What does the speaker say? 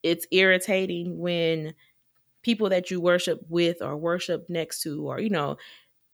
it's irritating when people that you worship with or worship next to or you know